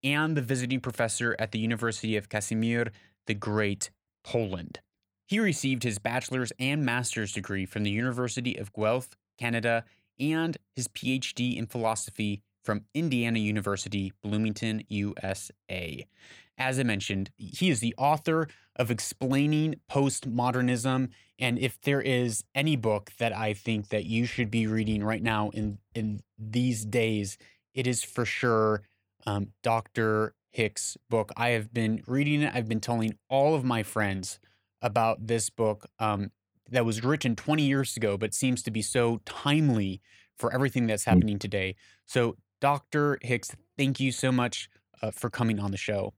and the visiting professor at the University of Casimir, the Great Poland. He received his bachelor's and master's degree from the University of Guelph, Canada, and his PhD in philosophy. From Indiana University Bloomington, USA. As I mentioned, he is the author of "Explaining Postmodernism." And if there is any book that I think that you should be reading right now in, in these days, it is for sure um, Dr. Hicks' book. I have been reading it. I've been telling all of my friends about this book um, that was written 20 years ago, but seems to be so timely for everything that's happening today. So. Dr. Hicks, thank you so much uh, for coming on the show.